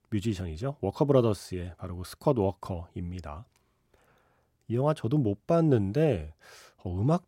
뮤지션이죠. 워커 브라더스의 바로 그 스쿼트 워커입니다. 이 영화 저도 못 봤는데 어, 음악